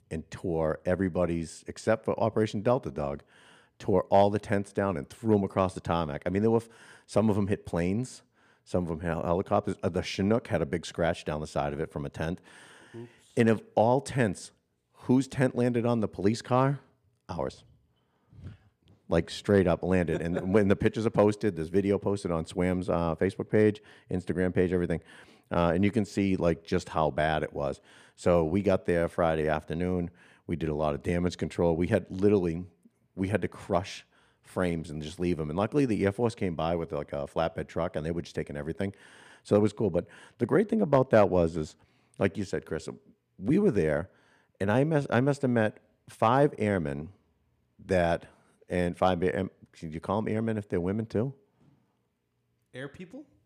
and tore everybody's except for Operation Delta Dog. Tore all the tents down and threw them across the Tarmac. I mean, there were some of them hit planes, some of them hit helicopters. The Chinook had a big scratch down the side of it from a tent. Oops. And of all tents, whose tent landed on the police car? Ours. Like straight up landed. and when the pictures are posted, this video posted on Swam's uh, Facebook page, Instagram page, everything, uh, and you can see like just how bad it was. So we got there Friday afternoon. We did a lot of damage control. We had literally we had to crush frames and just leave them and luckily, the air Force came by with like a flatbed truck, and they were just taking everything so it was cool. but the great thing about that was is like you said, Chris we were there, and i must I must have met five airmen that and five did you call them airmen if they're women too air people